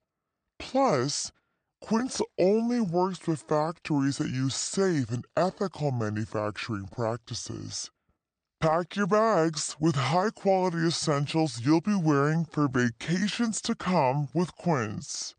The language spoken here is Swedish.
Plus, Quince only works with factories that use safe and ethical manufacturing practices. Pack your bags with high-quality essentials you'll be wearing for vacations to come with Quince.